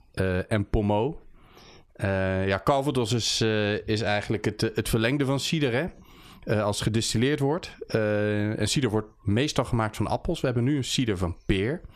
en pommo. Uh, ja, Calvados is, uh, is eigenlijk het, het verlengde van cider, hè? Uh, als het gedistilleerd wordt. Uh, en cider wordt meestal gemaakt van appels. We hebben nu een cider van peer.